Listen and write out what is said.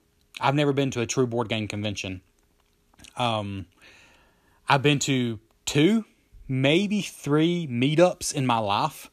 I've never been to a true board game convention. Um... I've been to two, maybe three meetups in my life,